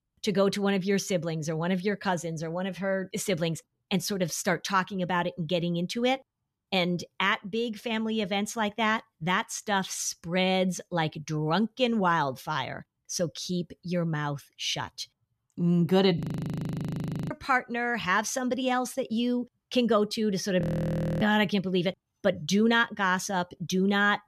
To go to one of your siblings or one of your cousins or one of her siblings and sort of start talking about it and getting into it. And at big family events like that, that stuff spreads like drunken wildfire. So keep your mouth shut. Good advice. your partner, have somebody else that you can go to to sort of God, I can't believe it. But do not gossip. Do not